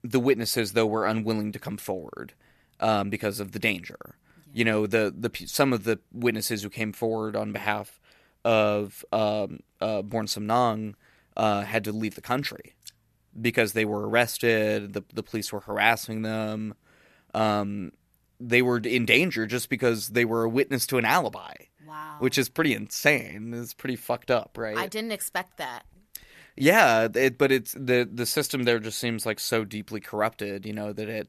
the witnesses though were unwilling to come forward um, because of the danger. Yeah. You know the the some of the witnesses who came forward on behalf of um, uh, Born Samnang. Uh, had to leave the country because they were arrested. the The police were harassing them. Um, they were in danger just because they were a witness to an alibi. Wow, which is pretty insane. It's pretty fucked up, right? I didn't expect that. Yeah, it, but it's the the system there just seems like so deeply corrupted. You know that it